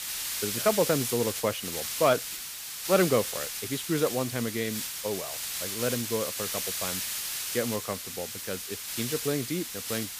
but there's yeah. a couple of times it's a little questionable but let him go for it if he screws up one time a game oh well like let him go for a couple times Get more comfortable because if teams are playing deep, they're playing